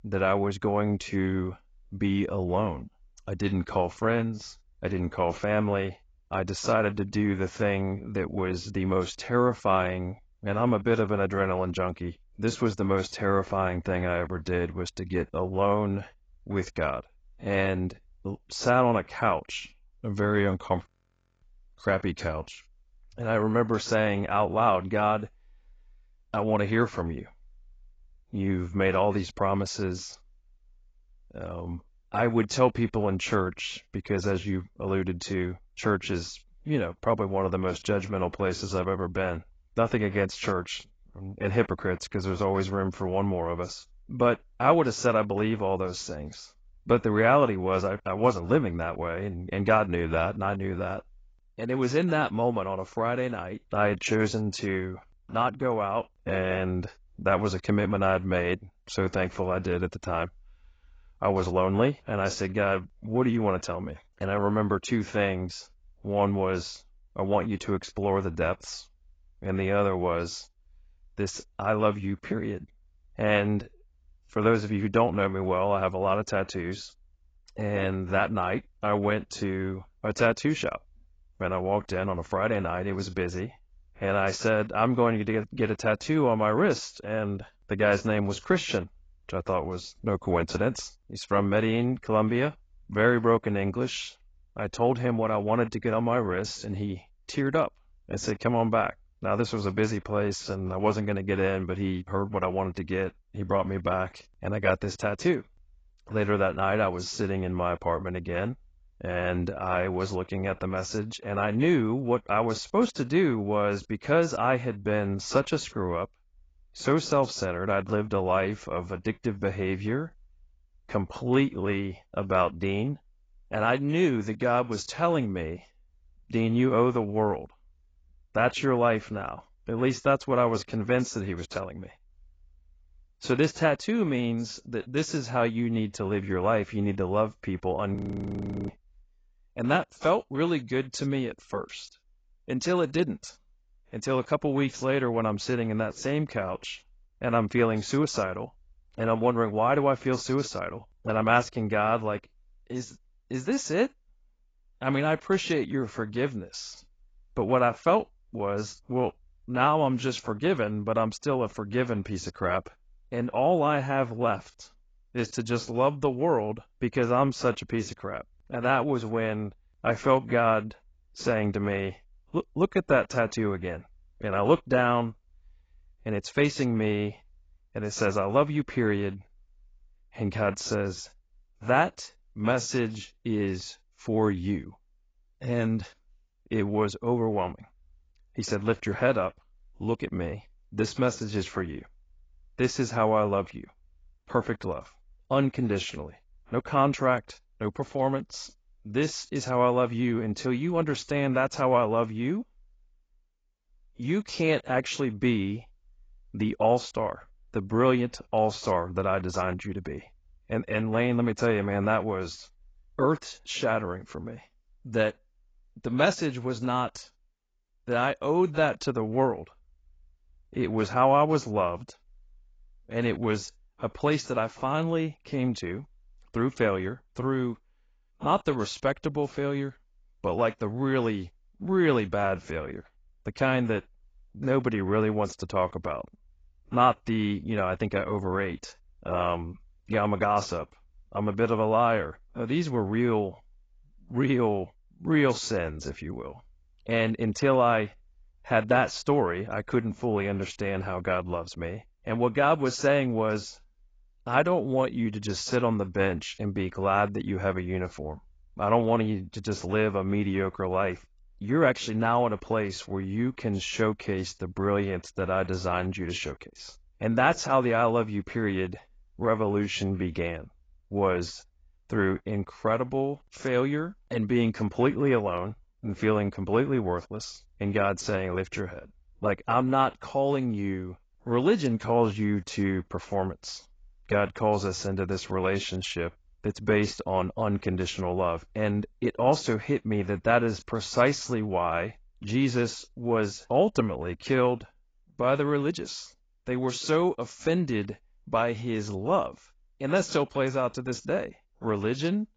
that I was going to be alone. I didn't call friends. I didn't call family. I decided to do the thing that was the most terrifying, and I'm a bit of an adrenaline junkie. This was the most terrifying thing I ever did was to get alone with God and sat on a couch, a very uncomfortable, crappy couch. And I remember saying out loud, "'God, I wanna hear from you. "'You've made all these promises, um, I would tell people in church, because as you alluded to, church is, you know, probably one of the most judgmental places I've ever been. Nothing against church and hypocrites, because there's always room for one more of us. But I would have said I believe all those things. But the reality was I, I wasn't living that way, and, and God knew that, and I knew that. And it was in that moment on a Friday night, I had chosen to not go out, and that was a commitment I had made, so thankful I did at the time i was lonely and i said god what do you want to tell me and i remember two things one was i want you to explore the depths and the other was this i love you period and for those of you who don't know me well i have a lot of tattoos and that night i went to a tattoo shop and i walked in on a friday night it was busy and i said i'm going to get a tattoo on my wrist and the guy's name was christian which I thought was no coincidence. He's from Medellin, Colombia, very broken English. I told him what I wanted to get on my wrist and he teared up and said, Come on back. Now, this was a busy place and I wasn't going to get in, but he heard what I wanted to get. He brought me back and I got this tattoo. Later that night, I was sitting in my apartment again and I was looking at the message and I knew what I was supposed to do was because I had been such a screw up. So self centered, I'd lived a life of addictive behavior completely about Dean. And I knew that God was telling me Dean, you owe the world. That's your life now. At least that's what I was convinced that He was telling me. So this tattoo means that this is how you need to live your life. You need to love people unconditionally. And that felt really good to me at first until it didn't until a couple weeks later when i'm sitting in that same couch and i'm feeling suicidal and i'm wondering why do i feel suicidal and i'm asking god like is, is this it i mean i appreciate your forgiveness but what i felt was well now i'm just forgiven but i'm still a forgiven piece of crap and all i have left is to just love the world because i'm such a piece of crap and that was when i felt god saying to me Look at that tattoo again. And I look down and it's facing me and it says, I love you, period. And God says, That message is for you. And it was overwhelming. He said, Lift your head up, look at me. This message is for you. This is how I love you. Perfect love, unconditionally. No contract, no performance. This is how I love you. Until you understand that's how I love you, you can't actually be the all star, the brilliant all star that I designed you to be. And, and Lane, let me tell you, man, that was earth shattering for me. That the message was not that I owed that to the world. It was how I was loved. And it was a place that I finally came to through failure, through not the respectable failure, but like the really, really bad failure—the kind that nobody really wants to talk about. Not the, you know, I think I overate. Um, yeah, I'm a gossip. I'm a bit of a liar. Now these were real, real, real sins, if you will. And until I had that story, I couldn't fully understand how God loves me. And what God was saying was. I don't want you to just sit on the bench and be glad that you have a uniform. I don't want you to just live a mediocre life. You're actually now in a place where you can showcase the brilliance that I designed you to showcase. And that's how the I love you period revolution began was through incredible failure and being completely alone and feeling completely worthless and God saying lift your head. Like I'm not calling you religion calls you to performance. God calls us into this relationship that's based on unconditional love. And it also hit me that that is precisely why Jesus was ultimately killed by the religious. They were so offended by his love. And that still plays out to this day. Religion,